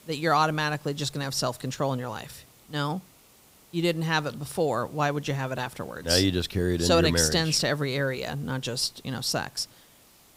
that you're automatically just going to have self-control in your life no you didn't have it before why would you have it afterwards Yeah, you just carry it so into your it marriage. extends to every area not just you know sex